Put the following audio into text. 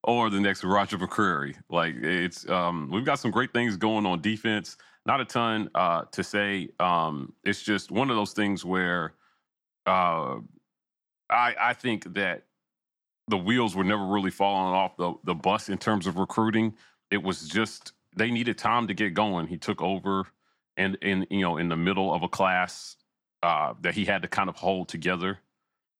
or the next Roger McCreary. Like it's um, we've got some great things going on defense. Not a ton uh, to say. Um, it's just one of those things where uh I, I think that the wheels were never really falling off the, the bus in terms of recruiting. It was just they needed time to get going. He took over, and in you know in the middle of a class uh, that he had to kind of hold together,